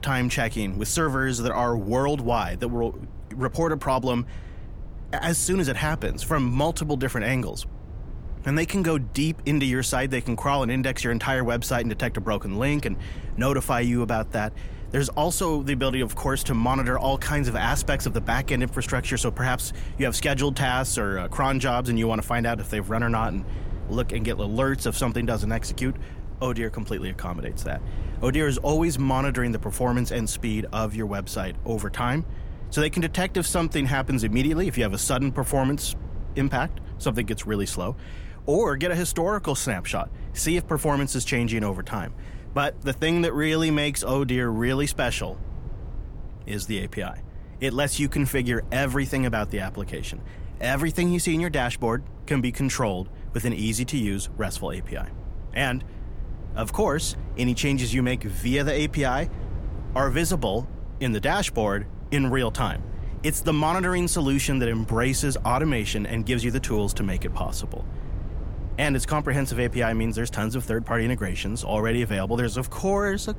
checking with servers that are worldwide that will report a problem as soon as it happens from multiple different angles and they can go deep into your site. They can crawl and index your entire website and detect a broken link and notify you about that. There's also the ability, of course, to monitor all kinds of aspects of the backend infrastructure. So perhaps you have scheduled tasks or uh, cron jobs and you want to find out if they've run or not and look and get alerts if something doesn't execute. Odeer completely accommodates that. Odeer is always monitoring the performance and speed of your website over time, so they can detect if something happens immediately. If you have a sudden performance impact, something gets really slow or get a historical snapshot, see if performance is changing over time. But the thing that really makes Odir oh really special is the API. It lets you configure everything about the application. Everything you see in your dashboard can be controlled with an easy to use restful API. And of course, any changes you make via the API are visible in the dashboard in real time. It's the monitoring solution that embraces automation and gives you the tools to make it possible and its comprehensive api means there's tons of third-party integrations already available there's of course a